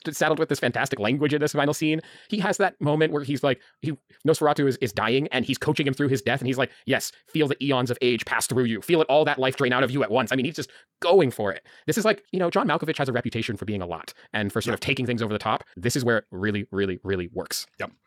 saddled with this fantastic language in this final scene. He has that moment where he's like, he Nosferatu is is dying, and he's coaching him through his death. And he's like, "Yes, feel the eons of age pass through you. Feel it all that life drain out of you at once." I mean, he's just going for it. This is like. You know, John Malkovich has a reputation for being a lot and for sort yep. of taking things over the top. This is where it really, really, really works. Yep.